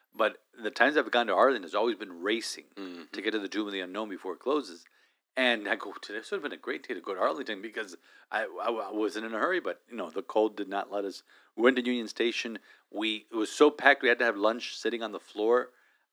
But the times I've gone to Arlington has always been racing mm-hmm. to get to the Tomb of the Unknown before it closes. And I go today would have been a great day to go to Arlington because I, I, I wasn't in a hurry, but you know the cold did not let us. We went to Union Station. We it was so packed we had to have lunch sitting on the floor.